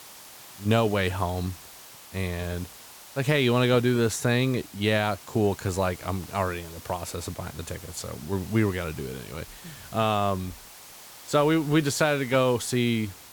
no way home and it's like hey you want to go do this thing yeah cool because like i'm already in the process of buying the tickets so we're, we were going to do it anyway um so we, we decided to go see